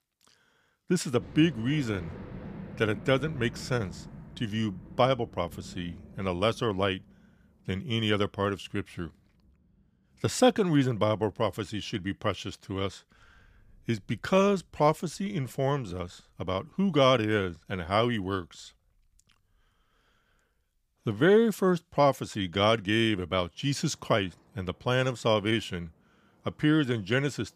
This is a big reason that it doesn't make sense to view Bible prophecy in a lesser light than any other part of Scripture. The second reason Bible prophecy should be precious to us is because prophecy informs us about who god is and how he works the very first prophecy god gave about jesus christ and the plan of salvation appears in genesis